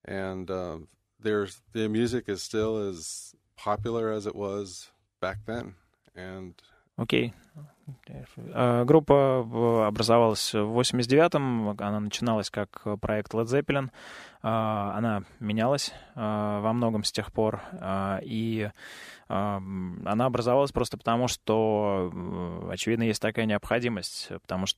And uh, there's the music is still as popular as it was back then, and. Окей. Okay. Группа uh, w- образовалась в 89-м, она начиналась как проект Led Zeppelin, uh, она менялась uh, во многом с тех пор, uh, и uh, она образовалась просто потому, что, очевидно, есть такая необходимость, потому